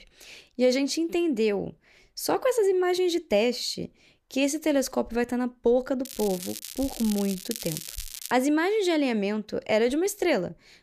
e a gente entendeu só com essas imagens de teste que esse telescópio vai estar na boca do povo por muito tempo. As imagens de alinhamento era de uma estrela,